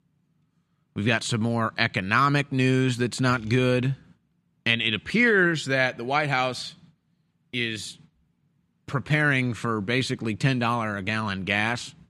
We've got some more economic news that's not good. And it appears that the White House is preparing for basically $10 a gallon gas.